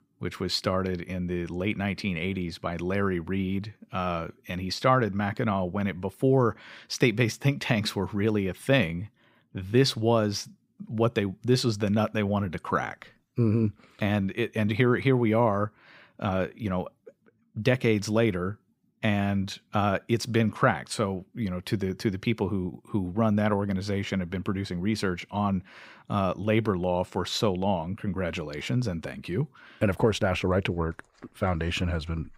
which was started in the late 1980s by Larry Reed, uh, and he started Mackinac when it before state based think tanks were really a thing. This was what they this was the nut they wanted to crack, mm-hmm. and it and here here we are, uh, you know, decades later and uh, it's been cracked so you know to the to the people who, who run that organization have been producing research on uh, labor law for so long congratulations and thank you and of course national right to work foundation has been